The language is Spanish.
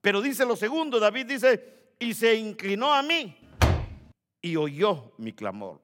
Pero dice lo segundo: David dice, y se inclinó a mí y oyó mi clamor.